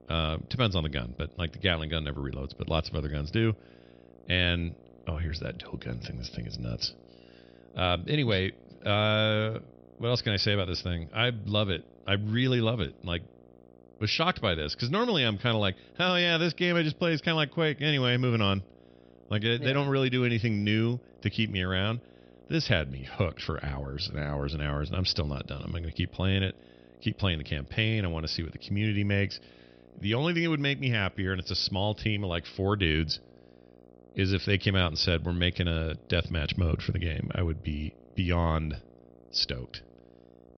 Uh, depends on the gun, but like the gatling gun never reloads, but lots of other guns do. and, oh, here's that dual gun thing. this thing is nuts. Uh, anyway, uh, what else can i say about this thing? i love it. i really love it. like, was shocked by this because normally i'm kind of like, oh, yeah, this game i just play is kind of like quake. anyway, moving on. Like yeah. they don't really do anything new to keep me around. This had me hooked for hours and hours and hours, and I'm still not done. I'm going to keep playing it, keep playing the campaign. I want to see what the community makes. The only thing that would make me happier, and it's a small team of like four dudes, is if they came out and said we're making a deathmatch mode for the game. I would be beyond stoked